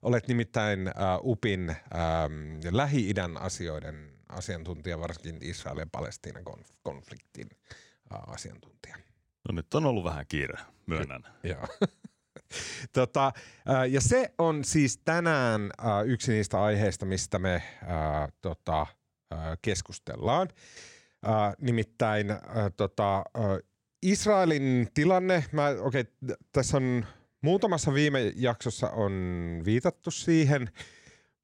Olet nimittäin uh, UPIN lähiidän uh, Lähi-idän asioiden asiantuntija, varsinkin Israelin ja konfliktin uh, asiantuntija. No nyt on ollut vähän kiire, myönnän. Joo. Tota, ja se on siis tänään yksi niistä aiheista, mistä me ää, tota, keskustellaan. Ää, nimittäin ää, tota, Israelin tilanne. Okei, okay, tässä on muutamassa viime jaksossa on viitattu siihen,